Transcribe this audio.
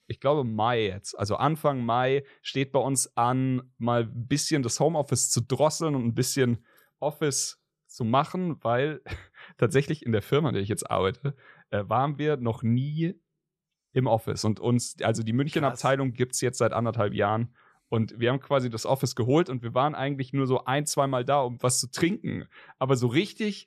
ich glaube Mai jetzt, also Anfang Mai, steht bei uns an, mal ein bisschen das Homeoffice zu drosseln und ein bisschen Office zu machen, weil tatsächlich in der Firma, in der ich jetzt arbeite, waren wir noch nie im Office. Und uns, also die München-Abteilung gibt es jetzt seit anderthalb Jahren und wir haben quasi das Office geholt und wir waren eigentlich nur so ein-, zweimal da, um was zu trinken. Aber so richtig,